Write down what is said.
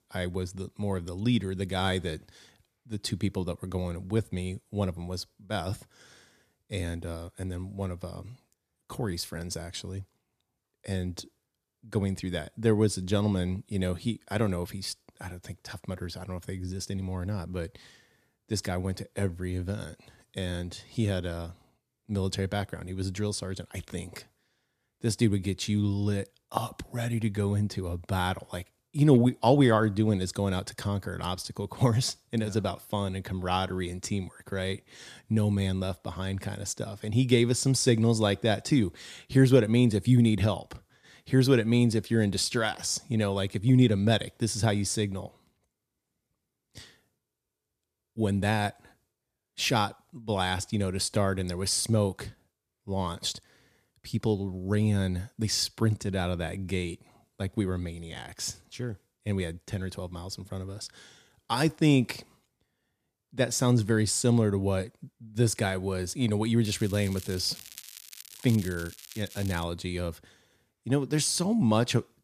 I was the more of the leader, the guy that the two people that were going with me, one of them was Beth, and uh and then one of um Corey's friends actually, and. Going through that, there was a gentleman, you know. He, I don't know if he's, I don't think tough mutters, I don't know if they exist anymore or not, but this guy went to every event and he had a military background. He was a drill sergeant, I think. This dude would get you lit up, ready to go into a battle. Like, you know, we all we are doing is going out to conquer an obstacle course and yeah. it's about fun and camaraderie and teamwork, right? No man left behind kind of stuff. And he gave us some signals like that too. Here's what it means if you need help. Here's what it means if you're in distress. You know, like if you need a medic, this is how you signal. When that shot blast, you know, to start and there was smoke launched, people ran, they sprinted out of that gate like we were maniacs. Sure. And we had 10 or 12 miles in front of us. I think that sounds very similar to what this guy was, you know, what you were just relaying with this finger analogy of. You know, there's so much